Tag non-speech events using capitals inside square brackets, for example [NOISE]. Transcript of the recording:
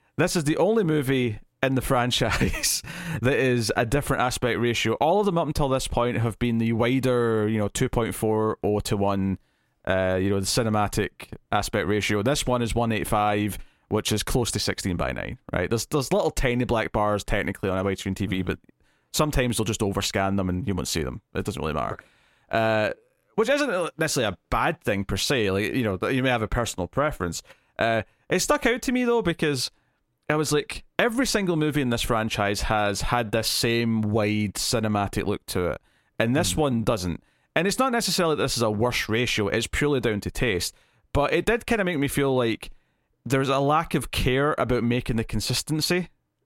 this is the only movie in the franchise [LAUGHS] that is a different aspect ratio. All of them up until this point have been the wider, you know, two point four oh to one, uh, you know, the cinematic aspect ratio. This one is one eight five, which is close to sixteen by nine. Right? There's there's little tiny black bars technically on a widescreen TV, mm-hmm. but sometimes they'll just overscan them and you won't see them it doesn't really matter uh, which isn't necessarily a bad thing per se like you know you may have a personal preference uh, it stuck out to me though because i was like every single movie in this franchise has had this same wide cinematic look to it and this mm-hmm. one doesn't and it's not necessarily that this is a worse ratio it's purely down to taste but it did kind of make me feel like there's a lack of care about making the consistency